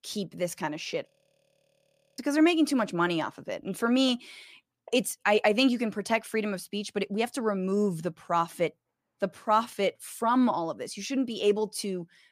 keep this kind of shit because they're making too much money off of it. And for me, it's, I, I think you can protect freedom of speech, but it, we have to remove the profit, the profit from all of this. You shouldn't be able to